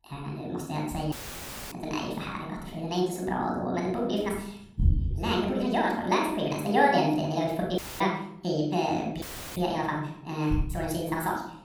Eh, måste jag säga. den är ju för härlig Butterfree. Den är inte så bra då. Men det borde ju finnas läg. Den borde kunna göras bra. Lär den sig Den gör det nu för tiden. I level 44 i eh, BDSP i alla fall. Eh, den Shield, samma sak.